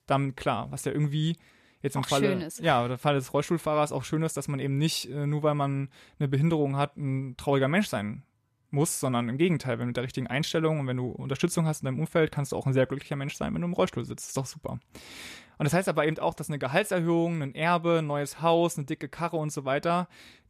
damit klar, was er ja irgendwie. Im auch Falle, schön ist. Ja, der Fall des Rollstuhlfahrers auch schön ist, dass man eben nicht nur weil man eine Behinderung hat, ein trauriger Mensch sein muss, sondern im Gegenteil, wenn du mit der richtigen Einstellung und wenn du Unterstützung hast in deinem Umfeld, kannst du auch ein sehr glücklicher Mensch sein, wenn du im Rollstuhl sitzt. Ist doch super. Und das heißt aber eben auch, dass eine Gehaltserhöhung, ein Erbe, ein neues Haus, eine dicke Karre und so weiter,